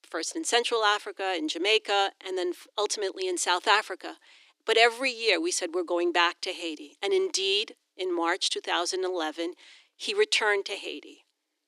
first in Central Africa, in Jamaica, and then ultimately in South Africa. But every year we said, we're going back to Haiti. And indeed, in March 2011, he returned to Haiti